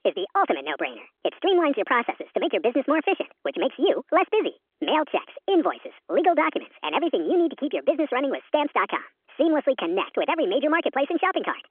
is the ultimate no brainer. It streamlines your processes to make your business more efficient, which makes you less busy. Mail checks, invoices, legal documents, and everything you need to keep your business running with Stamps.com seamlessly connect with every major marketplace and shopping cart.